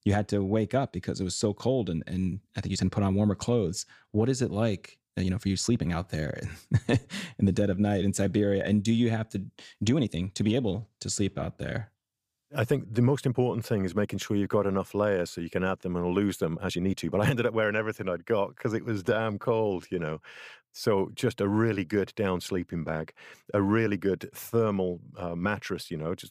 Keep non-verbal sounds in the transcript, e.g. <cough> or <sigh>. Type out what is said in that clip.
you had to wake up because it was so cold. And, and I think you said put on warmer clothes. What is it like, uh, you know, for you sleeping out there in, <laughs> in the dead of night in Siberia? And do you have to do anything to be able to sleep out there? I think the most important thing is making sure you've got enough layers so you can add them and lose them as you need to. But I ended up wearing everything I'd got because it was damn cold, you know. So, just a really good down sleeping bag, a really good thermal uh, mattress, you know,